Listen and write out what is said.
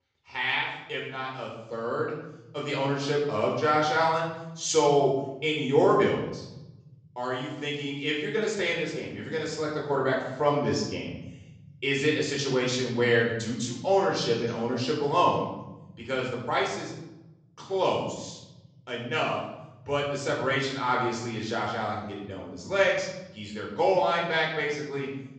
half if not a third of the ownership of Josh Allen. So in your builds, are you thinking if you're going to stay in this game? If you're going to select a quarterback from this game, is it a situation where, due to ownership and ownership alone, because the price is close enough, but the separation obviously is Josh Allen can get it done with his legs; he's their goal line back basically,